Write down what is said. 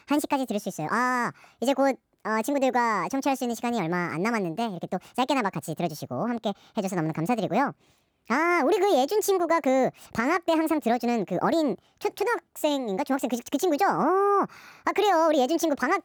한 시까지 들을 수 있어요. 아 이제 곧 어, 친구들과 청취할 수 있는 시간이 얼마 안 남았는데 이렇게 또 짧게나마 같이 들어주시고 함께 해줘서 너무나 감사드리고요. 아 우리 그 예준 친구가 그 방학 때 항상 들어주는 그 어린 초, 초등학생인가 중학생 그, 그 친구죠. 어? 아, 그래요. 우리 예준 친구 방학